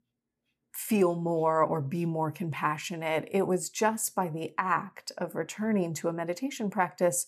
Feel more or be more compassionate. It was just by the act of returning to a meditation practice